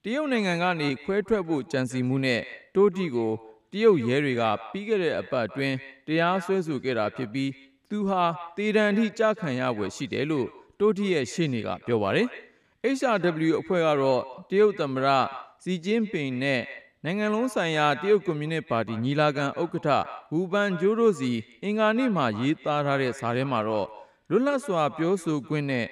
င်၄းးးးးးးးးးးးးးးးးးးးးးးးးးးးးးးးးးးးးးးးးးးးးးးးးးးးးးးးးးးးးးးးးးးးးးးးးးးးးးးးးးးးးးးးးးးးးးးးးးးးးးးးးးးးးးးးးးးးးးးးးးးးးးးးးးးးးးးးးးးးးးးးးးးးးးးးးးးးးးးးးးးးးးးးးးးးးးးးးးးးးးးးးတိုတီကိုတရုတ်ရဲတွေကပြီးခဲ့တဲ့အပတ်တွင်းတရားစွဲဆိုခဲ့တာဖြစ်ပြီးသူဟာတေဒန်တိကြားခံရပွဲရှိတယ်လို့တိုတီရဲ့ရှေ့နေကပြောပါရယ်အိဆာဒ်ဝီအဖွဲ့ကတော့တရုတ်သမရစီကျင်းပင်နဲ့နိုင်ငံလုံးဆိုင်ရာတရုတ်ကွန်မြူနတီညီလာခံဥက္ကဋ္ဌဝူပန်ဂျိုးရိုစီအင်ကာနီမှရေးသားထားတဲ့ဇာတ်ရဲမှာတော့လွတ်လပ်စွာပြောဆို권နဲ့